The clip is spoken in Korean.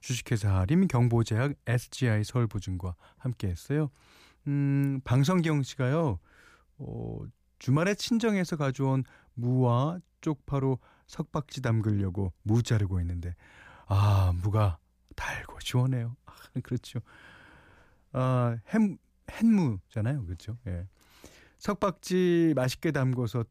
림경보제약, SGI 서울보증과 함께했어요. 음 방성경 씨가요. 어, 주말에 친정에서 가져온 무와 쪽파로 석박지 담그려고 무 자르고 있는데 아 무가 달고 시원해요. 아, 그렇죠. 아, 햄, 햄무잖아요, 그렇죠. 예. 석박지 맛있게 담궈서